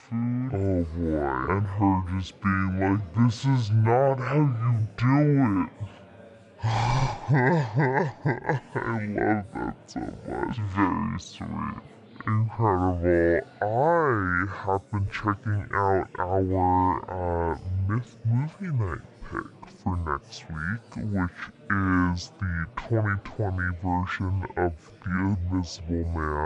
food. Oh boy. And her just being like, this is not how you do it. I love that so much. It's very sweet, incredible. I have been checking out our uh, Myth Movie Night pick for next week, which is the 2020 version of The Invisible